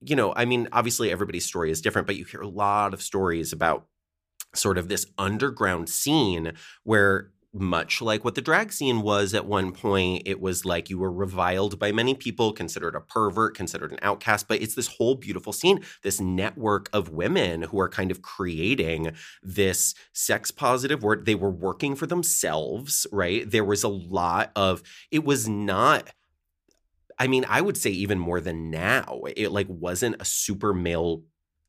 you know, I mean, obviously everybody's story is different, but you hear a lot of stories about sort of this underground scene where. Much like what the drag scene was at one point, it was like you were reviled by many people, considered a pervert, considered an outcast. But it's this whole beautiful scene, this network of women who are kind of creating this sex positive world. They were working for themselves, right? There was a lot of it was not. I mean, I would say even more than now, it like wasn't a super male